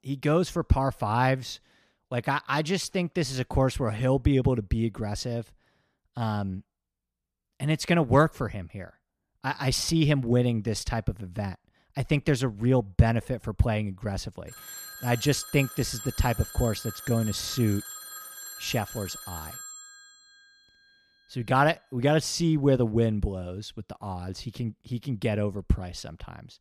um he goes for par fives like I, I just think this is a course where he'll be able to be aggressive. Um, and it's gonna work for him here. I, I see him winning this type of event. I think there's a real benefit for playing aggressively. And I just think this is the type of course that's going to suit Scheffler's eye. So we got we gotta see where the wind blows with the odds. He can he can get overpriced sometimes.